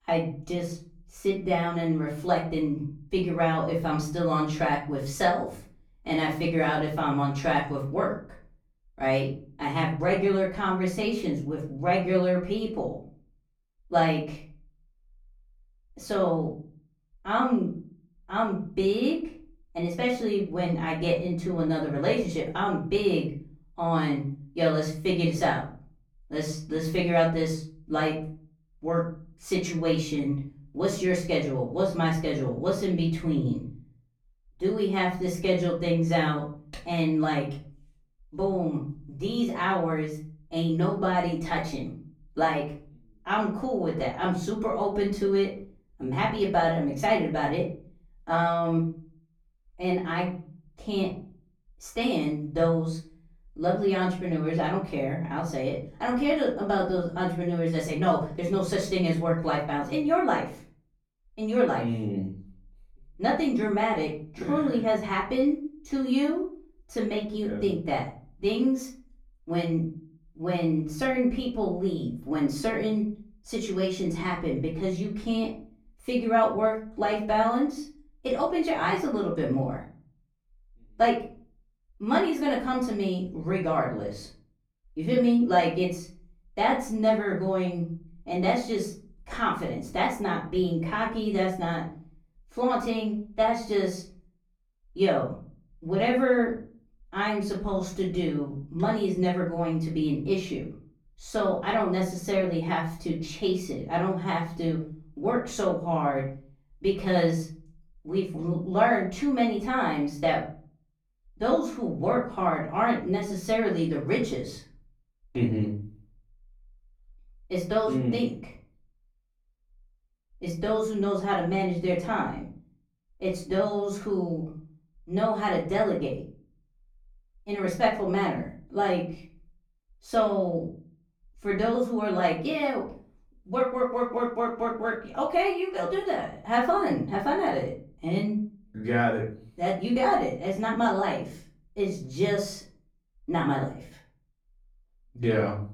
i just sit down and reflect and figure out if i'm still on track with self and i figure out if i'm on track with work right i have regular conversations with regular people like so i'm i'm big and especially when i get into another relationship i'm big on yo let's figure this out let's let's figure out this life work situation what's your schedule what's my schedule what's in between do we have to schedule things out and like boom these hours ain't nobody touching like mm-hmm. i'm cool with that i'm super open to it I'm happy about it. I'm excited about it. Um, and I can't stand those lovely entrepreneurs. I don't care. I'll say it. I don't care to, about those entrepreneurs that say, no, there's no such thing as work life balance in your life, in your life. Mm. Nothing dramatic truly totally yeah. has happened to you to make you yeah. think that things when when certain people leave, when certain situations happen because you can't. Figure out work life balance, it opens your eyes a little bit more. Like, money is going to come to me regardless. You feel me? Like, it's that's never going, and that's just confidence. That's not being cocky. That's not flaunting. That's just, yo, whatever I'm supposed to do, money is never going to be an issue. So, I don't necessarily have to chase it. I don't have to work so hard because we've learned too many times that those who work hard aren't necessarily the richest mm-hmm. it's those mm. who think it's those who knows how to manage their time it's those who know how to delegate in a respectful manner like so for those who are like yeah Work, work, work, work, work, work, work. Okay, you go do that. Have fun. Have fun at it. And You got it. That you got it. It's not my life. It's just not my life. Yeah.